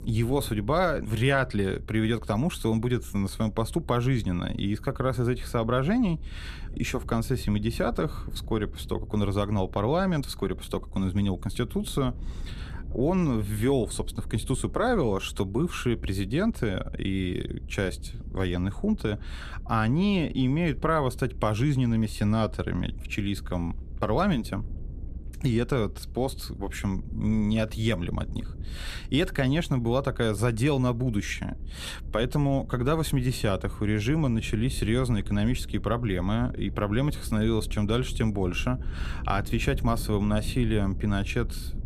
его судьба вряд ли приведет к тому, что он будет на своем посту пожизненно. И как раз из этих соображений еще в конце 70-х, вскоре после того, как он разогнал парламент, вскоре после того, как он изменил конституцию, он ввел, собственно, в Конституцию правило, что бывшие президенты и часть военной хунты, они имеют право стать пожизненными сенаторами в чилийском парламенте. И этот пост, в общем, неотъемлем от них. И это, конечно, была такая задел на будущее. Поэтому, когда в 80-х у режима начались серьезные экономические проблемы, и проблема этих становилось чем дальше, тем больше, а отвечать массовым насилием Пиночет